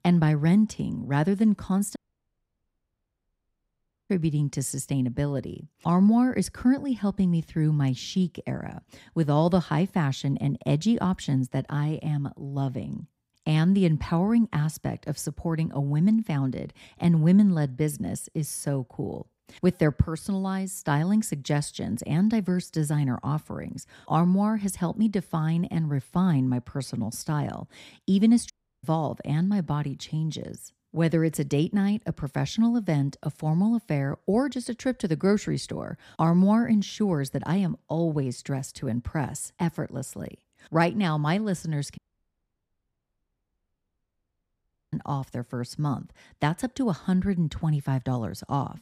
and by renting rather than constantly contributing to sustainability armoire is currently helping me through my chic era with all the high fashion and edgy options that i am loving and the empowering aspect of supporting a women-founded and women-led business is so cool with their personalized styling suggestions and diverse designer offerings, Armoire has helped me define and refine my personal style, even as trends evolve and my body changes. Whether it's a date night, a professional event, a formal affair, or just a trip to the grocery store, Armoire ensures that I am always dressed to impress, effortlessly. Right now, my listeners can 50% off their first month. That's up to $125 off.